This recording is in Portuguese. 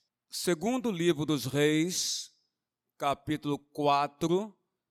Segundo Livro dos Reis, capítulo 4,